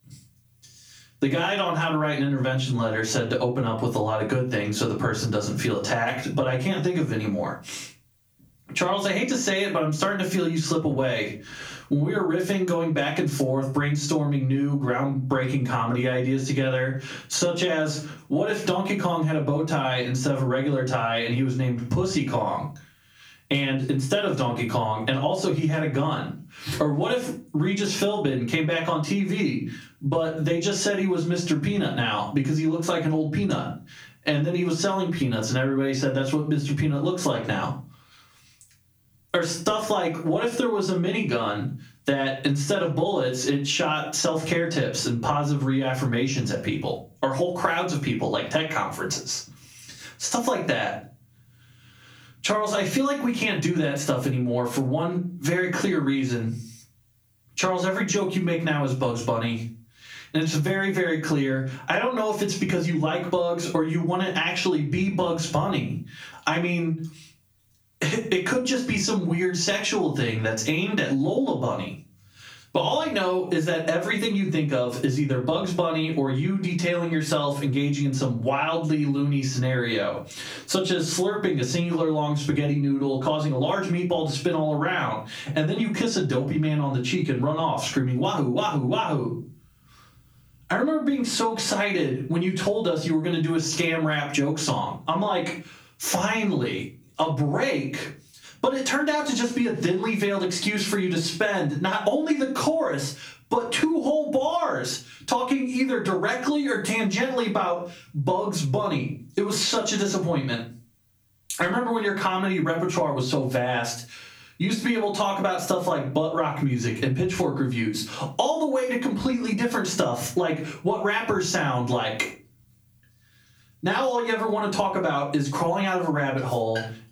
The guide on how to write an intervention letter said to open up with a lot of good things so the person doesn't feel attacked, but I can't think of any more. Charles, I hate to say it, but I'm starting to feel you slip away. When we were riffing, going back and forth, brainstorming new groundbreaking comedy ideas together, such as what if donkey kong had a bow tie instead of a regular tie and he was named pussy kong and instead of donkey kong and also he had a gun or what if regis philbin came back on tv but they just said he was mr peanut now because he looks like an old peanut and then he was selling peanuts and everybody said that's what mr peanut looks like now or stuff like what if there was a minigun that instead of bullets it shot self-care tips and positive reaffirmations at people or whole crowds of people like tech conferences. Stuff like that. Charles, I feel like we can't do that stuff anymore for one very clear reason. Charles, every joke you make now is Bugs Bunny. And it's very, very clear. I don't know if it's because you like Bugs or you want to actually be Bugs Bunny. I mean, it could just be some weird sexual thing that's aimed at Lola Bunny. But all I know is that everything you think of is either Bugs Bunny or you detailing yourself engaging in some wildly loony scenario, such as slurping a singular long spaghetti noodle, causing a large meatball to spin all around, and then you kiss a dopey man on the cheek and run off, screaming, Wahoo, Wahoo, Wahoo. I remember being so excited when you told us you were going to do a scam rap joke song. I'm like, finally, a break. But it turned out to just be a thinly veiled excuse for you to spend not only the chorus, but two whole bars talking either directly or tangentially about Bugs Bunny. It was such a disappointment. I remember when your comedy repertoire was so vast. You used to be able to talk about stuff like butt rock music and pitchfork reviews, all the way to completely different stuff like what rappers sound like. Now all you ever want to talk about is crawling out of a rabbit hole.